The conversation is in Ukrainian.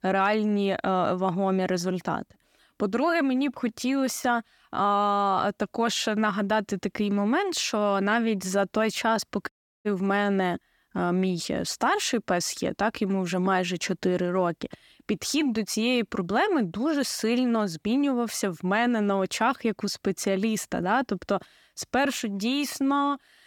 реальні вагомі результати. По-друге, мені б хотілося а, також нагадати такий момент, що навіть за той час, поки в мене Мій старший пес є, так йому вже майже 4 роки, підхід до цієї проблеми дуже сильно змінювався в мене на очах, як у спеціаліста. Да? Тобто, спершу дійсно